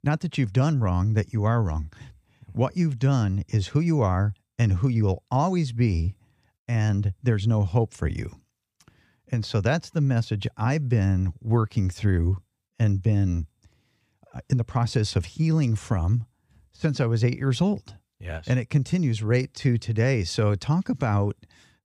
not that you've done wrong that you are wrong what you've done is who you are and who you will always be and there's no hope for you and so that's the message i've been working through and been in the process of healing from since i was 8 years old yes and it continues right to today so talk about